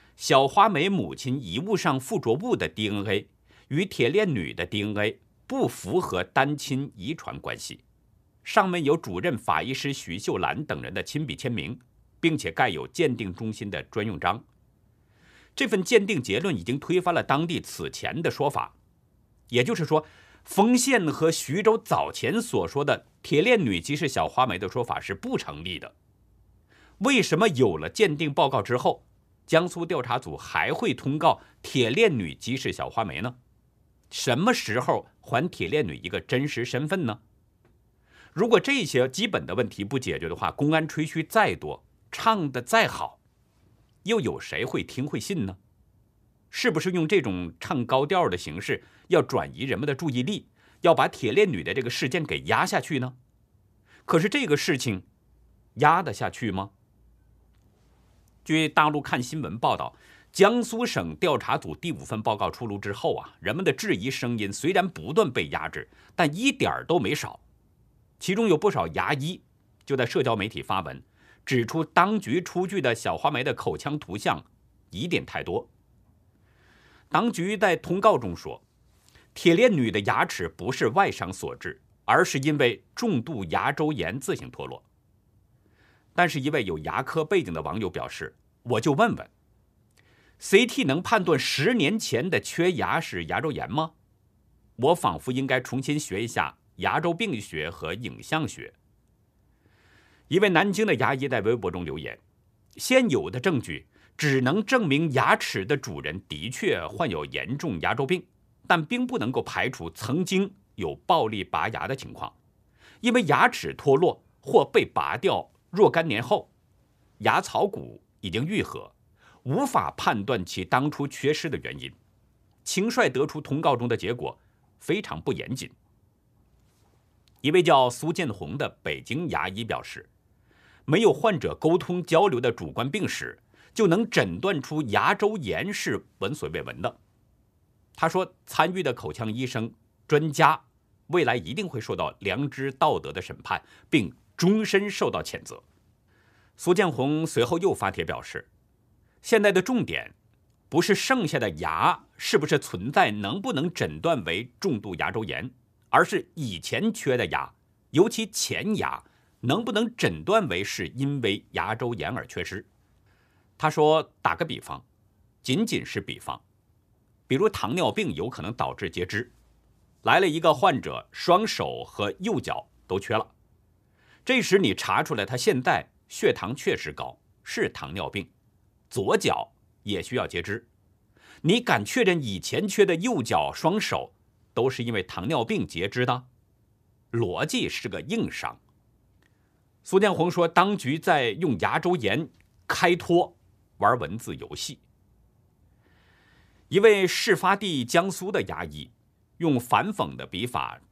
小花梅母亲遗物上附着物的 DNA 与铁链女的 DNA 不符合单亲遗传关系，上面有主任法医师徐秀兰等人的亲笔签名。并且盖有鉴定中心的专用章，这份鉴定结论已经推翻了当地此前的说法，也就是说，丰县和徐州早前所说的“铁链女即是小花梅”的说法是不成立的。为什么有了鉴定报告之后，江苏调查组还会通告“铁链女即是小花梅”呢？什么时候还铁链女一个真实身份呢？如果这些基本的问题不解决的话，公安吹嘘再多，唱的再好，又有谁会听会信呢？是不是用这种唱高调的形式，要转移人们的注意力，要把铁链女的这个事件给压下去呢？可是这个事情压得下去吗？据大陆看新闻报道，江苏省调查组第五份报告出炉之后啊，人们的质疑声音虽然不断被压制，但一点都没少。其中有不少牙医就在社交媒体发文。指出当局出具的小花梅的口腔图像疑点太多。当局在通告中说，铁链女的牙齿不是外伤所致，而是因为重度牙周炎自行脱落。但是，一位有牙科背景的网友表示：“我就问问，CT 能判断十年前的缺牙是牙周炎吗？我仿佛应该重新学一下牙周病理学和影像学。”一位南京的牙医在微博中留言：“现有的证据只能证明牙齿的主人的确患有严重牙周病，但并不能够排除曾经有暴力拔牙的情况。因为牙齿脱落或被拔掉若干年后，牙槽骨已经愈合，无法判断其当初缺失的原因。秦帅得出通告中的结果，非常不严谨。”一位叫苏建红的北京牙医表示。没有患者沟通交流的主观病史，就能诊断出牙周炎是闻所未闻的。他说，参与的口腔医生专家，未来一定会受到良知道德的审判，并终身受到谴责。苏建红随后又发帖表示，现在的重点不是剩下的牙是不是存在，能不能诊断为重度牙周炎，而是以前缺的牙，尤其前牙。能不能诊断为是因为牙周炎而缺失？他说：“打个比方，仅仅是比方，比如糖尿病有可能导致截肢。来了一个患者，双手和右脚都缺了。这时你查出来他现在血糖确实高，是糖尿病，左脚也需要截肢。你敢确认以前缺的右脚、双手都是因为糖尿病截肢的？逻辑是个硬伤。”苏建红说：“当局在用牙周炎开脱，玩文字游戏。”一位事发地江苏的牙医用反讽的笔法